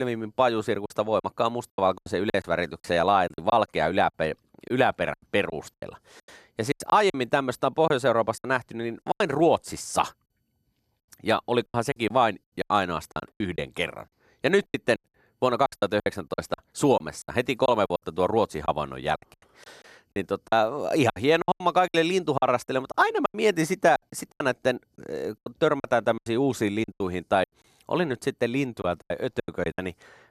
pajusirkusta voimakkaan mustavalkoisen yleisvärityksen ja laajalti valkea yläpe- yläperän perusteella. Ja siis aiemmin tämmöistä on Pohjois-Euroopassa nähty niin vain Ruotsissa. Ja olikohan sekin vain ja ainoastaan yhden kerran. Ja nyt sitten vuonna 2019 Suomessa, heti kolme vuotta tuon Ruotsin havainnon jälkeen. Niin tota, ihan hieno homma kaikille lintuharrastajille, mutta aina mä mietin sitä, että sitä kun törmätään tämmöisiin uusiin lintuihin, tai oli nyt sitten lintua tai ötököitä,